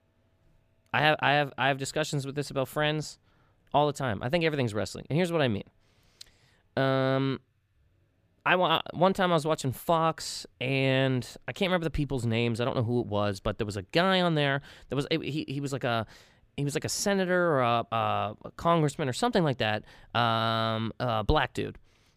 I have, I have, I have discussions with this about friends all the time. I think everything's wrestling, and here's what I mean. Um, I one time I was watching Fox, and I can't remember the people's names. I don't know who it was, but there was a guy on there. that was he. He was like a. He was like a senator or a, uh, a congressman or something like that, um, a black dude.